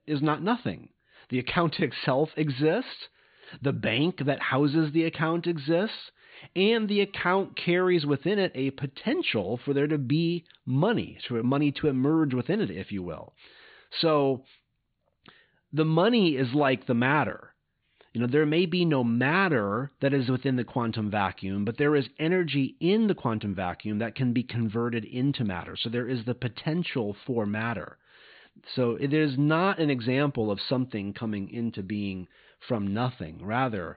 is not nothing the account itself exists the bank that houses the account exists and the account carries within it a potential for there to be money for money to emerge within it if you will so the money is like the matter you know there may be no matter that is within the quantum vacuum but there is energy in the quantum vacuum that can be converted into matter so there is the potential for matter so there is not an example of something coming into being from nothing. Rather,